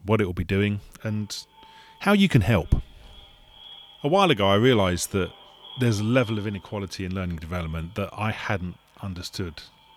what it will be doing, and how you can help. A while ago, I realized that there's a level of inequality in learning development that I hadn't. Understood